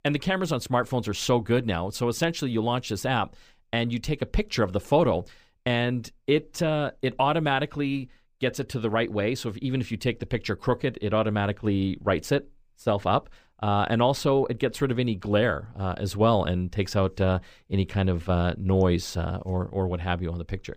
And the cameras on smartphones are so good now. So essentially, you launch this app and you take a picture of the photo, and it uh, it automatically gets it to the right way so if, even if you take the picture crooked it automatically writes it itself up. Uh and also it gets rid of any glare uh as well and takes out uh any kind of uh noise uh or or what have you on the